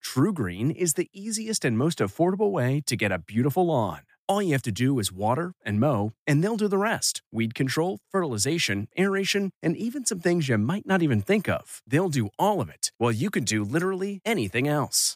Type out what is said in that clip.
True Green is the easiest and most affordable way to get a beautiful lawn all you have to do is water and mow and they'll do the rest weed control fertilization aeration and even some things you might not even think of they'll do all of it while well, you can do literally anything else